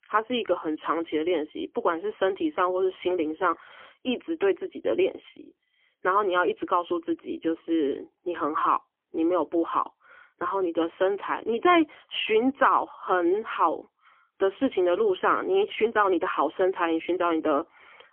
它是一个很长期的练习，不管是身体上或是心灵上，一直对自己的练习，然后你要一直告诉自己，就是你很好，你没有不好。然后你的身材，你在寻找很好的事情的路上，你寻找你的好身材，你寻找你的